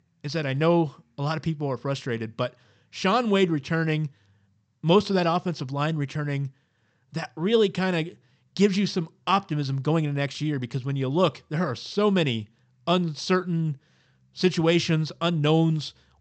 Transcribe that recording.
is that I know a lot of people are frustrated, but Sean Wade returning, most of that offensive line returning, that really kind of gives you some optimism going into next year. Because when you look, there are so many uncertain situations, unknowns